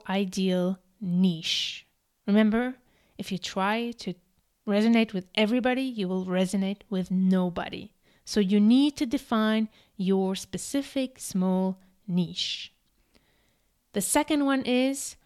ideal niche. Remember, if you try to resonate with everybody, you will resonate with nobody. So you need to define your specific small niche. The second one is